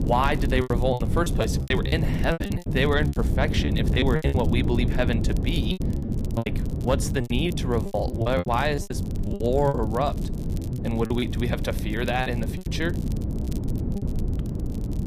why did they revolt in the first place? If they were in heaven, if they were in perfection, if they were in what we believe heaven to be, like, what's the need to revolt? Why, why is this war erupt? And what do we do? We have to fear that in the future.